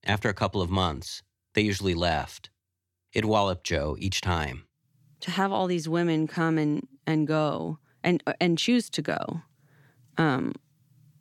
after a couple of months, they usually left. It walloped Joe each time. To have all these women come and, and go and and choose to go, um,